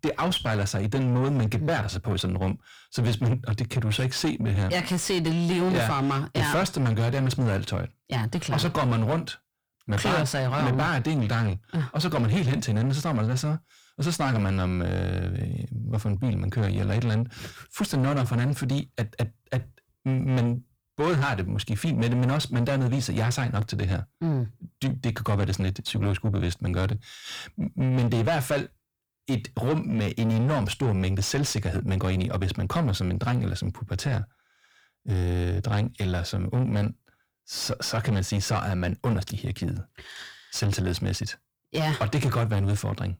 det afspejler sig i den måde, man gebærer sig på i sådan et rum. Så hvis man, og det kan du så ikke se med det her. Jeg kan se det levende ja, for mig. Ja. Det første, man gør, det er, at man smider alt tøjet. Ja, det er klart. Og så går man rundt med bare, med bare et enkelt dangel. Ja. Og så går man helt hen til hinanden, og så står man der, så. Og så snakker man om, øh, hvorfor en bil man kører i, eller et eller andet. Fuldstændig for hinanden, fordi at, at, at men både har det måske fint med det, men også man dermed viser, at jeg er sej nok til det her. Mm. Det kan godt være, at det er sådan lidt psykologisk ubevidst, man gør det. Men det er i hvert fald et rum med en enorm stor mængde selvsikkerhed, man går ind i. Og hvis man kommer som en dreng, eller som en pubertær øh, dreng, eller som ung mand, så, så kan man sige, så er man underlig her selvtillidsmæssigt. Ja. Yeah. Og det kan godt være en udfordring.